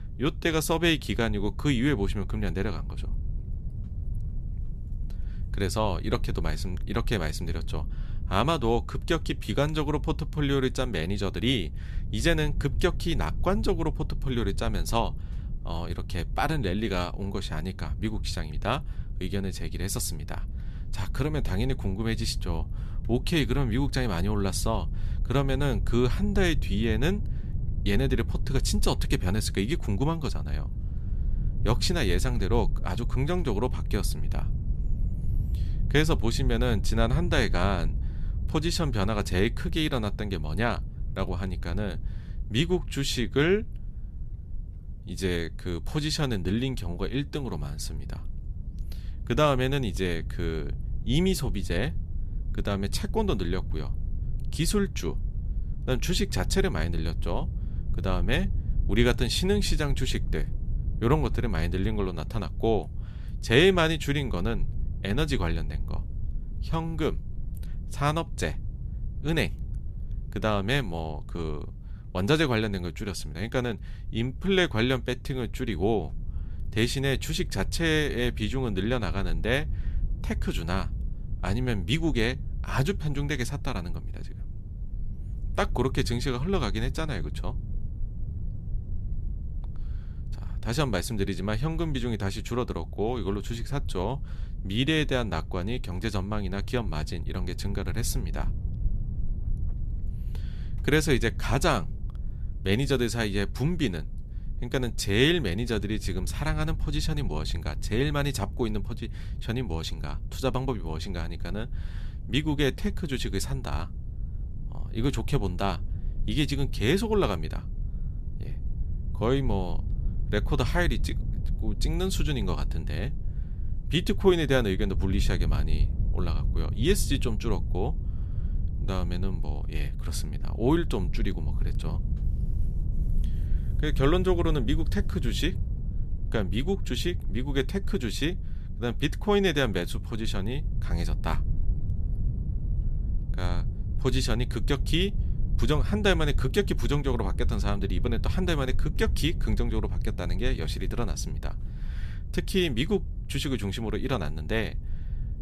요 때가 서베이 기간이고, 그 이후에 보시면 금리가 내려간 거죠. 그래서 이렇게도 말씀, 이렇게 말씀드렸죠. 아마도 급격히 비관적으로 포트폴리오를 짠 매니저들이 이제는 급격히 낙관적으로 포트폴리오를 짜면서 어, 이렇게 빠른 랠리가 온 것이 아닐까 미국 시장입니다 의견을 제기를 했었습니다. 자 그러면 당연히 궁금해지시죠. 오케이 그럼 미국장이 많이 올랐어. 그러면은 그한달 뒤에는 얘네들의 포트가 진짜 어떻게 변했을까 이게 궁금한 거잖아요. 역시나 예상대로 아주 긍정적으로 바뀌었습니다. 그래서 보시면은 지난 한 달간 포지션 변화가 제일 크게 일어났던 게 뭐냐라고 하니까는 미국 주식을 이제 그 포지션을 늘린 경우가 1등으로 많습니다. 그다음에는 이제 그 이미 소비재, 그다음에 채권도 늘렸고요. 기술주. 주식 자체를 많이 늘렸죠. 그다음에 우리 같은 신흥 시장 주식들. 요런 것들이 많이 늘린 걸로 나타났고 제일 많이 줄인 거는 에너지 관련된 거. 현금 산업재, 은행, 그다음에 뭐그 다음에 뭐그 원자재 관련된 걸 줄였습니다. 그러니까는 인플레 관련 배팅을 줄이고 대신에 주식 자체의 비중은 늘려 나가는데 테크주나 아니면 미국에 아주 편중되게 샀다라는 겁니다. 지금 딱 그렇게 증시가 흘러가긴 했잖아요, 그렇죠? 자, 다시 한번 말씀드리지만 현금 비중이 다시 줄어들었고 이걸로 주식 샀죠. 미래에 대한 낙관이 경제 전망이나 기업 마진 이런 게 증가를 했습니다. 그래서 이제 가장 매니저들 사이에 분비는 그러니까는 제일 매니저들이 지금 사랑하는 포지션이 무엇인가, 제일 많이 잡고 있는 포지션이 무엇인가, 투자 방법이 무엇인가 하니까는 미국의 테크 주식을 산다. 어, 이걸 좋게 본다. 이게 지금 계속 올라갑니다. 예. 거의 뭐 레코드 하이를 찍는 수준인 것 같은데. 비트코인에 대한 의견도 불리시하게 많이 올라갔고요. ESG 좀 줄었고, 그 다음에는 뭐, 예, 그렇습니다. 오일 좀 줄이고 뭐 그랬죠. 그래서 결론적으로는 미국 테크 주식, 그러니까 미국 주식, 미국의 테크 주식, 그 다음 비트코인에 대한 매수 포지션이 강해졌다. 그러니까 포지션이 급격히 부정, 한달 만에 급격히 부정적으로 바뀌었던 사람들이 이번에 또한달 만에 급격히 긍정적으로 바뀌었다는 게 여실히 드러났습니다. 특히 미국 주식을 중심으로 일어났는데